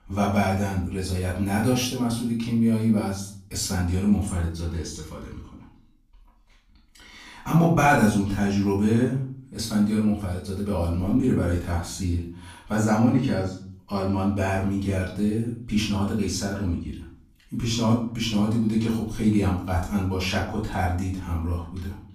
و بعدا رضایت نداشته مسئود کیمیایی و از اسفندیار منفردزاده استفاده میکنه اما بعد از اون تجربه اسفندیار منفردزاده به آلمان میره برای تحصیل و زمانی که از آلمان برمیگرده پیشنهاد قیصر رو میگیره پیشنهادی بیشنهاد بوده که خب خیلی هم قطعا با شک و تردید همراه بوده